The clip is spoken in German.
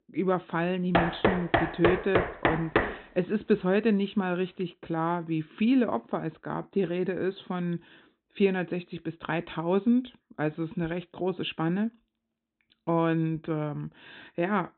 äh, überfallen, die Menschen getötet. Und es ist bis heute nicht mal richtig klar, wie viele Opfer es gab. Die Rede ist von. 460 bis 3000, also ist eine recht große Spanne. Und ähm, ja,